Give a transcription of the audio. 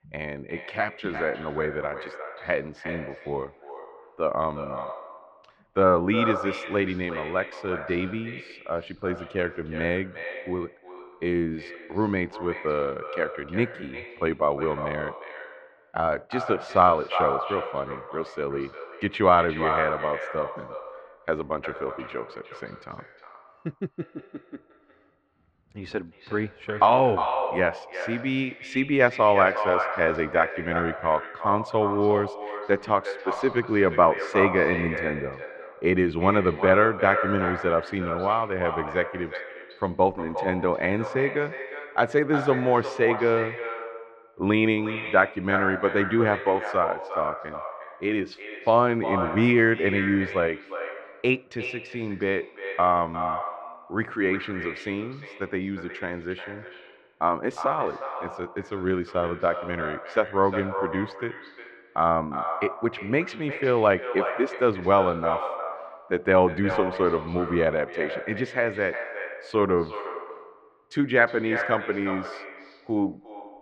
and it captures that in a way that i just hadn't seen before the um the lead is this lady named Alexa Davies uh she plays the character Meg who is Roommates with a character Nikki played by Will Merritt? Uh, just a solid show. It's real funny, real silly, get you out of your head about stuff, and has a bunch of filthy jokes at the same time. you said three shows. Oh, yes. CB CBS All Access has a documentary called Console Wars that talks specifically about Sega and Nintendo. It is one of the better documentaries that I've seen in a while. They have executives from both Nintendo and Sega I'd say this is a more Sega leaning documentary but they do have both sides talking it is fun and weird and they use like eight to 16bit um, recreations of scenes that they use to transition um, it's solid it's a it's a really solid documentary Seth Rogen produced it um, it which makes me feel like if this does well enough that they'll do some sort of movie adaptation it just has that Sort of two Japanese companies who